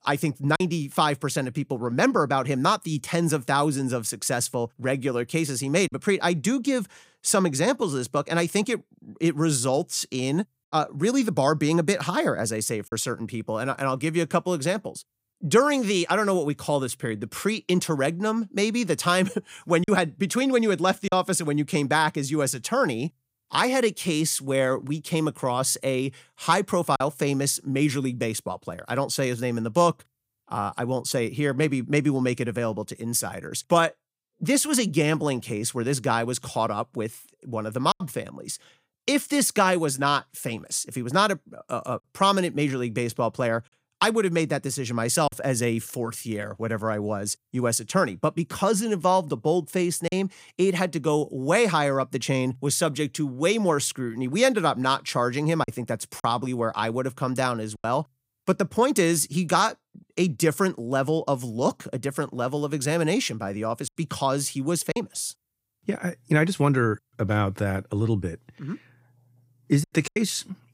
I think 95 percent of people remember about him, not the tens of thousands of successful regular cases he made. But Preet, I do give some examples of this book and I think it it results in uh, really the bar being a bit higher, as I say for certain people. And, and I'll give you a couple examples. during the, I don't know what we call this period, the pre-interregnum maybe, the time when you had between when you had left the office and when you came back as US attorney, I had a case where we came across a high-profile, famous Major League Baseball player. I don't say his name in the book. Uh, I won't say it here. Maybe, maybe we'll make it available to insiders. But this was a gambling case where this guy was caught up with one of the mob families. If this guy was not famous, if he was not a, a prominent Major League Baseball player. I would have made that decision myself as a fourth year, whatever I was, US attorney. But because it involved a bold face name, it had to go way higher up the chain, was subject to way more scrutiny. We ended up not charging him. I think that's probably where I would have come down as well. But the point is he got a different level of look, a different level of examination by the office because he was famous. Yeah. I, you know, I just wonder about that a little bit. Mm-hmm. Is it the case?